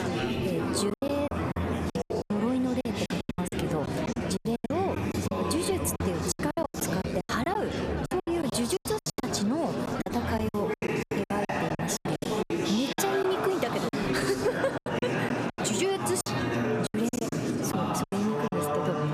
、えー、呪霊呪いの霊って書きますけど呪霊をその呪術っていう力を使って払うそういう呪術師たちの戦いを描いていましてめっちゃ言いにくいんだけど 呪術師呪霊そう、すごい言いにくいんですけど